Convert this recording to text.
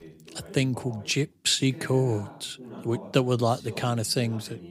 a thing called gypsy cords, that were like the kind of things that